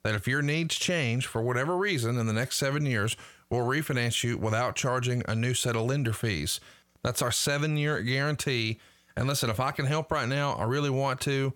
that if your needs change for whatever reason in the next seven years, we'll refinance you without charging a new set of lender fees. That's our seven-year guarantee. And listen, if I can help right now, I really want to.